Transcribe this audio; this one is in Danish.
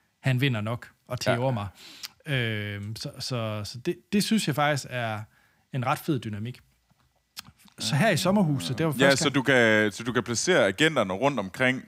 han vinder nok og tæver mig. Ja. Øhm, så, så, så det, det, synes jeg faktisk er en ret fed dynamik. Så her i sommerhuset, det var ja, her... så du kan så du kan placere agenterne rundt omkring